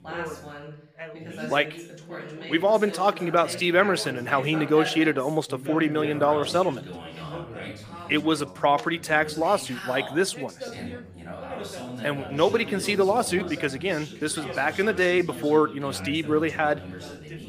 Like, we've all been talking about Steve Emerson and how he negotiated almost a $40 million settlement. It was a property tax lawsuit like this one. And nobody can see the lawsuit because, again, this was back in the day before you know Steve really had